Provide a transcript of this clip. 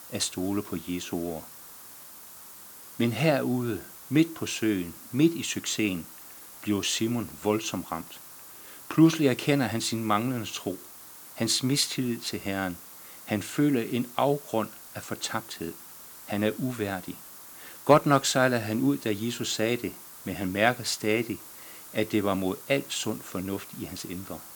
at stole på Jesu ord. Men herude, midt på søen, midt i succesen, bliver Simon voldsomt ramt. Pludselig erkender han sin manglende tro, hans mistillid til Herren, han føler en afgrund af fortabthed. Han er uværdig. Godt nok sejler han ud, da Jesus sagde det, men han mærker stadig, at det var mod alt sund fornuft i hans indre.